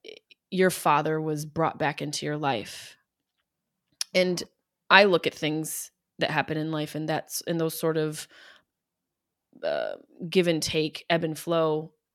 your father was brought back into your life and i look at things that happen in life and that's in those sort of uh, give and take, ebb and flow,